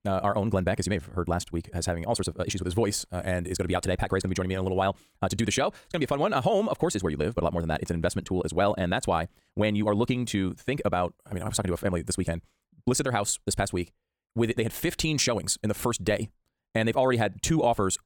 our own glenn beck as you may have heard last week has having all sorts of uh, issues with his voice uh, and is going to be out today pat gray is going to be joining me in a little while uh, to do the show it's going to be a fun one a home of course is where you live but a lot more than that it's an investment tool as well and that's why when you are looking to think about i mean i was talking to a family this weekend Listed their house this past week. With it, they had 15 showings in the first day, and they've already had two offers o-